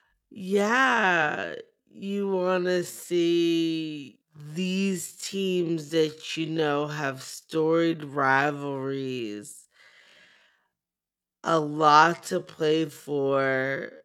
yeah, you wanna see these teams that you know have storied rivalries. A lot to play for.